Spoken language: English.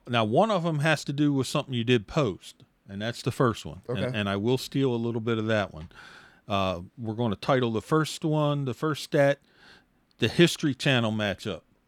now, one of them has to do with something you did post, and that's the first one. Okay. And, and I will steal a little bit of that one. Uh, we're going to title the first one, the first stat, the History Channel matchup.